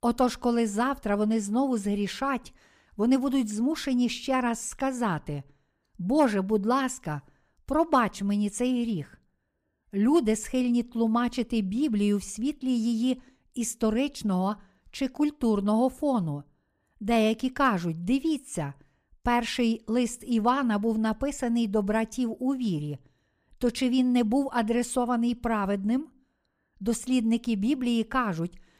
Отож, коли завтра вони знову згрішать, вони будуть змушені ще раз сказати: Боже, будь ласка, пробач мені цей гріх! Люди схильні тлумачити Біблію в світлі її історичного чи культурного фону. Деякі кажуть: дивіться, перший лист Івана був написаний до братів у вірі. То чи він не був адресований праведним? Дослідники Біблії кажуть,